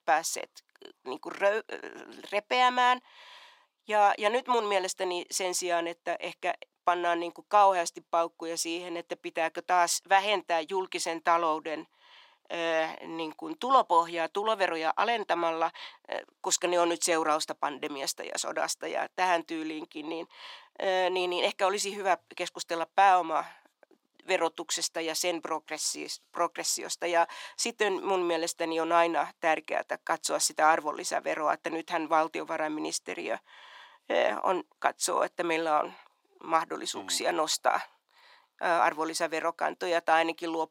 päässeet niin repeämään. Re- re- re- re- ja, ja nyt mun mielestäni sen sijaan, että ehkä pannaan niin kuin kauheasti paukkuja siihen, että pitääkö taas vähentää julkisen talouden äh, niin kuin tulopohjaa, tuloveroja alentamalla, äh, koska ne on nyt seurausta pandemiasta ja sodasta ja tähän tyyliinkin, niin, äh, niin, niin ehkä olisi hyvä keskustella pääomaverotuksesta ja sen progressi- progressiosta. Ja sitten mun mielestäni on aina tärkeää katsoa sitä arvonlisäveroa, että nythän valtiovarainministeriö he on katsoa, että meillä on mahdollisuuksia hmm. nostaa arvonlisäverokantoja tai ainakin